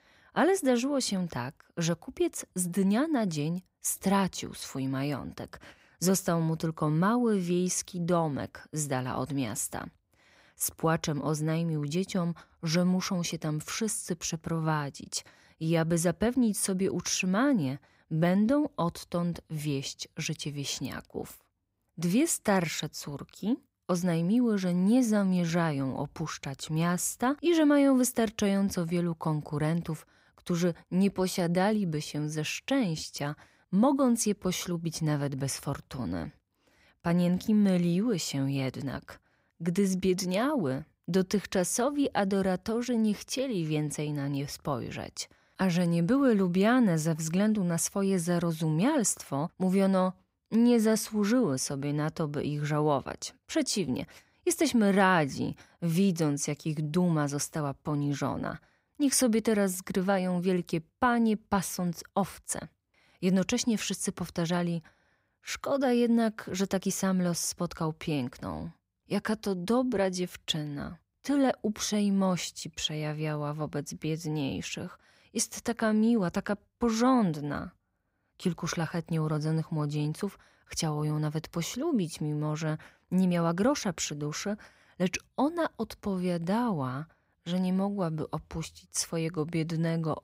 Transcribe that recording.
Ale zdarzyło się tak, że kupiec z dnia na dzień stracił swój majątek, został mu tylko mały wiejski domek z dala od miasta. Z płaczem oznajmił dzieciom, że muszą się tam wszyscy przeprowadzić i aby zapewnić sobie utrzymanie, będą odtąd wieść życie wieśniaków. Dwie starsze córki oznajmiły, że nie zamierzają opuszczać miasta i że mają wystarczająco wielu konkurentów, którzy nie posiadaliby się ze szczęścia, mogąc je poślubić nawet bez fortuny. Panienki myliły się jednak, gdy zbiedniały, dotychczasowi adoratorzy nie chcieli więcej na nie spojrzeć a że nie były lubiane ze względu na swoje zarozumialstwo, mówiono, nie zasłużyły sobie na to, by ich żałować. Przeciwnie, jesteśmy radzi, widząc jak ich duma została poniżona. Niech sobie teraz zgrywają wielkie panie pasąc owce. Jednocześnie wszyscy powtarzali, szkoda jednak, że taki sam los spotkał piękną. Jaka to dobra dziewczyna, tyle uprzejmości przejawiała wobec biedniejszych. Jest taka miła, taka porządna. Kilku szlachetnie urodzonych młodzieńców chciało ją nawet poślubić, mimo że nie miała grosza przy duszy, lecz ona odpowiadała, że nie mogłaby opuścić swojego biednego